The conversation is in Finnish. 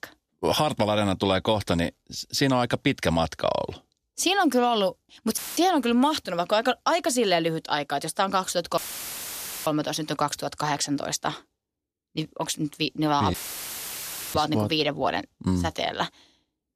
tulee kohta, niin siinä on aika pitkä matka ollut. Siinä on kyllä ollut, mutta siinä on kyllä mahtunut, vaikka aika, aika, aika silleen lyhyt aika, että jos tämä on 2013, nyt on 2018, niin onko nyt ne vaan kuin viiden vuoden mm. säteellä.